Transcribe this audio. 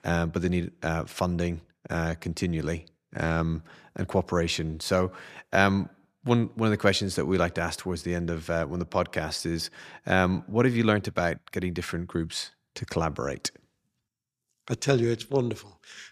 but they need uh, funding uh, continually um, and cooperation. So, um, one one of the questions that we like to ask towards the end of one uh, of the podcast is, um, what have you learned about getting different groups to collaborate? I tell you, it's wonderful.